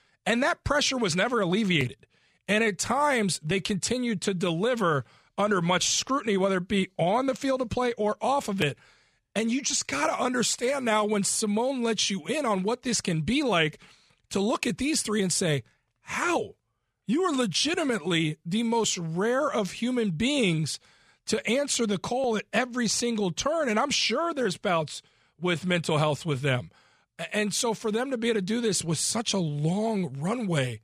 And that pressure was never alleviated. And at times they continued to deliver under much scrutiny, whether it be on the field of play or off of it. And you just got to understand now when Simone lets you in on what this can be like to look at these three and say, How? You are legitimately the most rare of human beings. To answer the call at every single turn. And I'm sure there's bouts with mental health with them. And so for them to be able to do this with such a long runway,